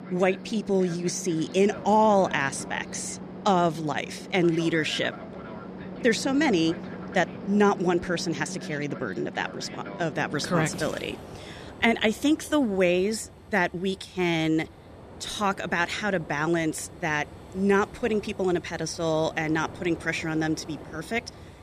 white people you see in all aspects of life and leadership, there's so many that not one person has to carry the burden of that respons- of that responsibility. Correct. And I think the ways that we can talk about how to balance that not putting people on a pedestal and not putting pressure on them to be perfect